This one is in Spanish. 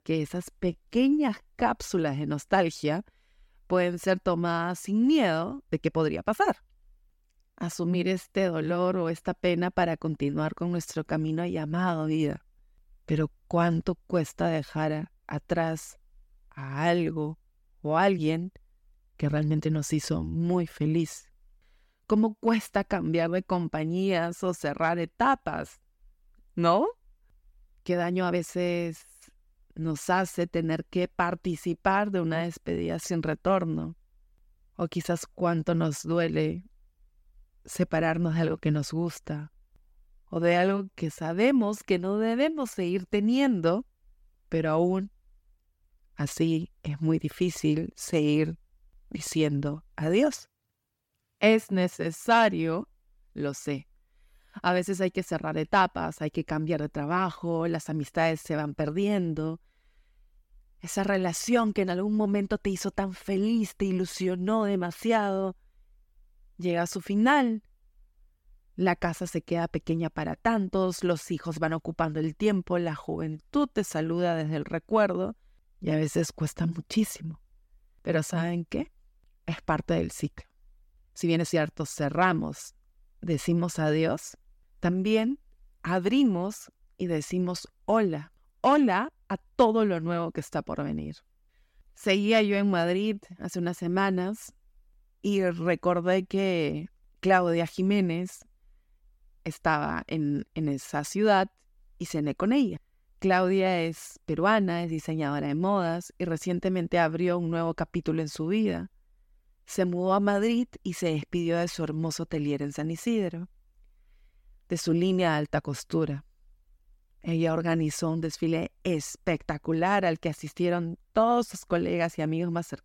que esas pequeñas cápsulas de nostalgia pueden ser tomadas sin miedo de qué podría pasar. Asumir este dolor o esta pena para continuar con nuestro camino a llamado vida. Pero ¿cuánto cuesta dejar atrás a algo o a alguien? que realmente nos hizo muy feliz. ¿Cómo cuesta cambiar de compañías o cerrar etapas? ¿No? ¿Qué daño a veces nos hace tener que participar de una despedida sin retorno? ¿O quizás cuánto nos duele separarnos de algo que nos gusta? ¿O de algo que sabemos que no debemos seguir teniendo? Pero aún así es muy difícil seguir diciendo adiós. Es necesario, lo sé. A veces hay que cerrar etapas, hay que cambiar de trabajo, las amistades se van perdiendo. Esa relación que en algún momento te hizo tan feliz, te ilusionó demasiado, llega a su final. La casa se queda pequeña para tantos, los hijos van ocupando el tiempo, la juventud te saluda desde el recuerdo y a veces cuesta muchísimo. Pero ¿saben qué? Es parte del ciclo. Si bien es cierto, cerramos, decimos adiós, también abrimos y decimos hola, hola a todo lo nuevo que está por venir. Seguía yo en Madrid hace unas semanas y recordé que Claudia Jiménez estaba en, en esa ciudad y cené con ella. Claudia es peruana, es diseñadora de modas y recientemente abrió un nuevo capítulo en su vida. Se mudó a Madrid y se despidió de su hermoso hotelier en San Isidro, de su línea de alta costura. Ella organizó un desfile espectacular al que asistieron todos sus colegas y amigos más